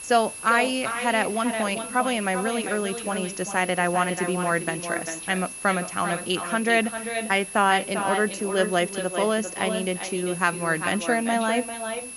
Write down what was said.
so i had at one point probably in my really early 20s decided i wanted to be more adventurous i'm from a town of 800 i thought in order to live life to the fullest i needed to have more adventure in my life